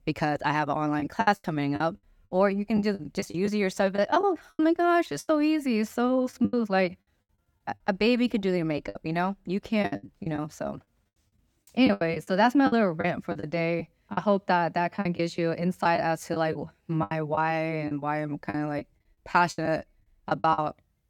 because I have an online class coming up. Or you can just use it yourself. And be like, oh, oh, my gosh, it's so easy. It's so smooth. Like a baby could do their makeup, you know? You can, you know? So. Anyway, so that's my little rant for the day. I hope that that kind of gives you insight as to like my why and why I'm kind of like passionate about